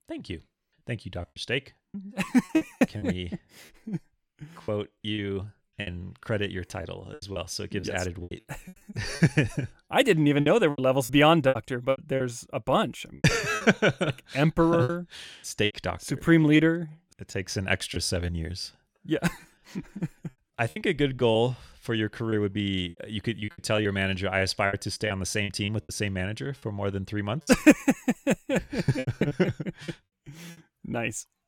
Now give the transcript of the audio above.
thank you thank you dr stake can we quote you and credit your title as well so it gives yes. added weight i didn't even know there were levels beyond doctor but there's a bunch i mean like, like emperor stake doctor supreme doctor. leader it takes an extra seven years yeah I think a good goal for your career would be you could you could tell your manager I aspire to stay on the same team with the same manager for more than three months. nice.